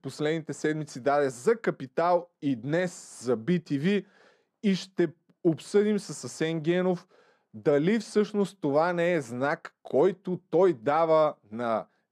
последните седмици даде за Капитал и днес за BTV И ще обсъдим с Асен Генов, дали всъщност това не е знак, който той дава на